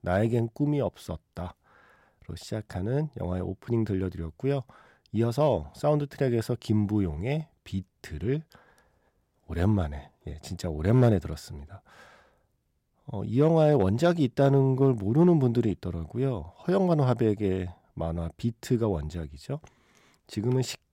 나에겐 꿈이 없었다.로 시작하는 영화의 오프닝 들려드렸고요. 이어서 사운드 트랙에서 김부용의 비트를 오랜만에 예 진짜 오랜만에 들었습니다 어~ 이 영화의 원작이 있다는 걸 모르는 분들이 있더라고요허영만 화백의 만화 비트가 원작이죠 지금은